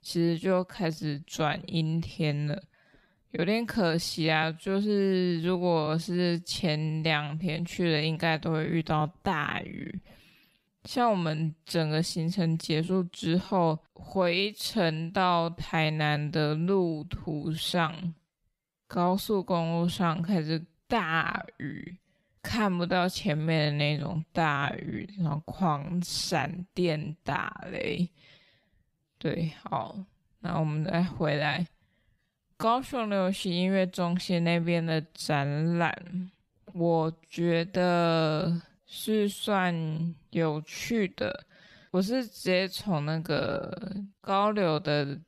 其实就开始转阴天了。有点可惜啊，就是如果是前两天去的应该都会遇到大雨。像我们整个行程结束之后，回程到台南的路途上，高速公路上开始大雨，看不到前面的那种大雨，然后狂闪电打雷。对，好，那我们再回来高雄流行音乐中心那边的展览。我觉得是算有趣的，我是直接从那个高流的